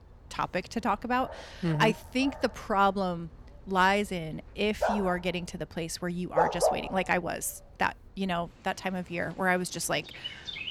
topic to talk about. Mm-hmm. I think the problem lies in if you are getting to the place where you are just waiting, like I was that, you know, that time of year where I was just like